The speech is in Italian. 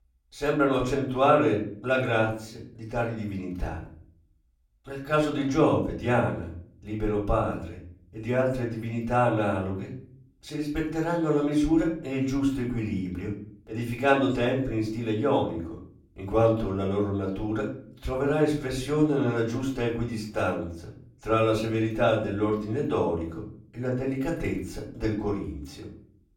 sembrano accentuare la grazia di tali divinità. Nel caso di Giove, Diana, libero padre e di altre divinità analoghe, si rispetteranno la misura e il giusto equilibrio, edificando templi in stile ionico, in quanto la loro natura troverà espressione nella giusta equidistanza tra la severità dell'ordine dorico e la delicatezza del Corinzio.